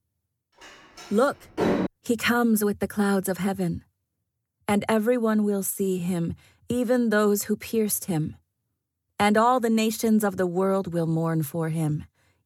Look, he comes with the clouds of heaven. And everyone will see him, even those who pierced him. And all the nations of the world will mourn for him.